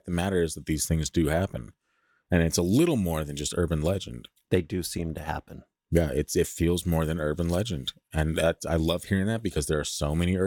of the matter is that these things do happen, and it's a little more than just urban legend. They do seem to happen. Yeah, it's it feels more than urban legend, and that I love hearing that because there are so many